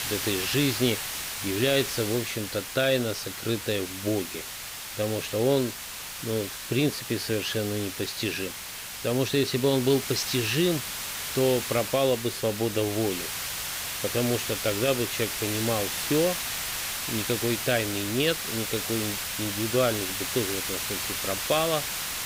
вот этой жизни является, в общем-то, тайна, сокрытая в Боге. Потому что он ну, в принципе, совершенно непостижим. Потому что если бы он был постижим, то пропала бы свобода воли. Потому что тогда бы человек понимал все, никакой тайны нет, никакой индивидуальность бы тоже в этом смысле пропала,